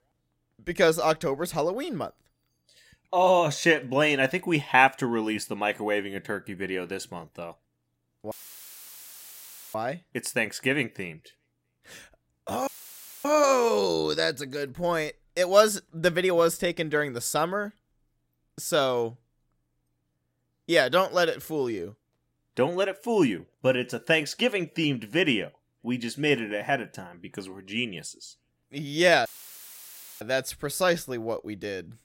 Because October's Halloween month. Oh shit, Blaine, I think we have to release the microwaving a turkey video this month though. Why? It's Thanksgiving themed. Oh, that's a good point. It was the video was taken during the summer, so yeah, don't let it fool you. Don't let it fool you, but it's a Thanksgiving themed video. We just made it ahead of time because we're geniuses. Yeah, that's precisely what we did.